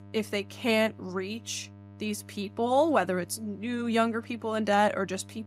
if they can't reach these people, whether it's new younger people in debt or just